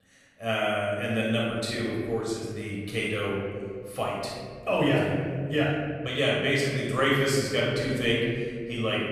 and then number two, of course, is the Cato fight. With oh yeah. Him. Yeah. But yeah, basically, Dreyfus has got a toothache. He like